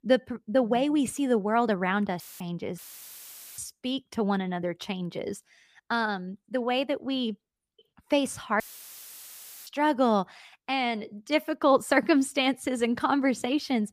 The, the way we see the world around us changes, speak to one another changes, um, the way that we face hardship struggle and difficult circumstances and conversations